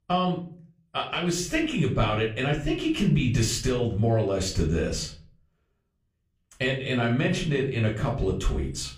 um, I, I was thinking about it, and I think it can be distilled more or less to this. And, and i mentioned it in a couple of tweets